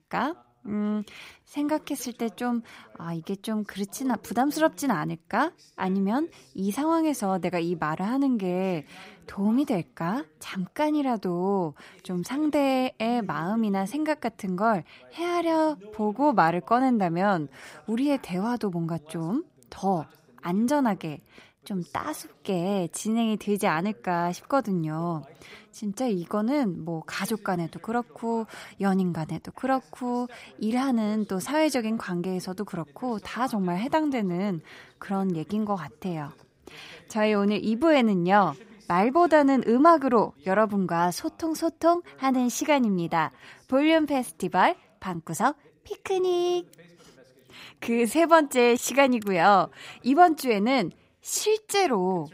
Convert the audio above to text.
음, 생각했을 때 좀, 아, 이게 좀 그렇진, 부담스럽진 않을까? 아니면 이 상황에서 내가 이 말을 하는 게 도움이 될까? 잠깐이라도 좀 상대의 마음이나 생각 같은 걸 헤아려 보고 말을 꺼낸다면 우리의 대화도 뭔가 좀더 안전하게 좀따숩게 진행이 되지 않을까 싶거든요. 진짜 이거는 뭐 가족 간에도 그렇고, 연인 간에도 그렇고, 일하는 또 사회적인 관계에서도 그렇고, 다 정말 해당되는 그런 얘기인 것 같아요. 저희 오늘 2부에는요, 말보다는 음악으로 여러분과 소통소통 하는 시간입니다. 볼륨 페스티벌 방구석 피크닉. 그세 번째 시간이고요. 이번 주에는 실제로,